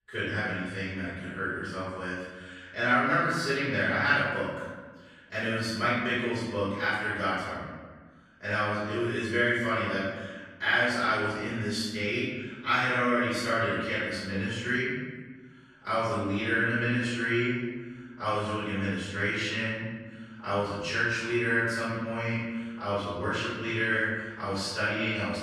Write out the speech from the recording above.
couldn't have anything that could hurt yourself with. And I remember sitting there. I had a book, and it was Mike Bickle's book, "After God's Heart." And I was—it's it was, very funny that as I was in this state, I had already started a campus ministry. I was a leader in a ministry. I was doing administration. I was a church leader at some point. I was a worship leader. I was studying. I was